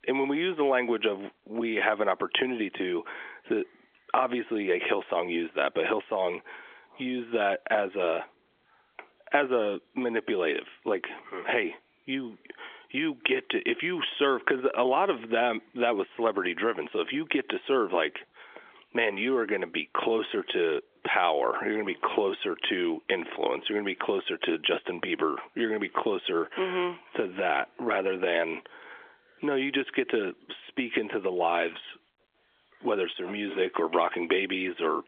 and when we use the language of we have an opportunity to that obviously like hillsong used that but hillsong used that as a as a manipulative, like, mm-hmm. hey, you you get to if you serve cause a lot of them that was celebrity driven. So if you get to serve, like man, you are gonna be closer to power, you're gonna be closer to influence, you're gonna be closer to Justin Bieber, you're gonna be closer mm-hmm. to that rather than no, you just get to speak into the lives, whether it's through music or rocking babies or